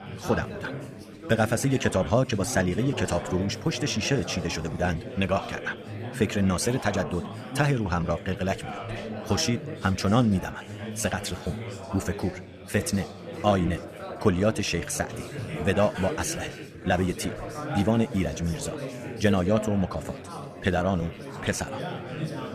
خودم بودم به قفسه کتابها که با سلیقه کتاب فروش پشت شیشه چیده شده بودند نگاه کردم فکر ناصر تجدد ته روهم را قلقلک میداد خورشید همچنان میدمد سه خون بوفکور فتنه آینه کلیات شیخ سعدی ودا با اسلحه لبه تیغ دیوان ایرج میرزا جنایات و مکافات پدران و پسران